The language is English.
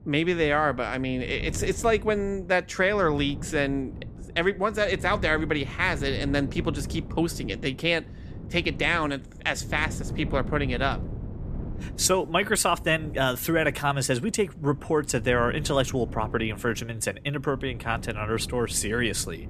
maybe they are but i mean it's it's like when that trailer leaks and every once that it's out there everybody has it and then people just keep posting it they can't take it down as fast as people are putting it up so microsoft then uh, threw out a comment says we take reports that there are intellectual property infringements and inappropriate content on our store seriously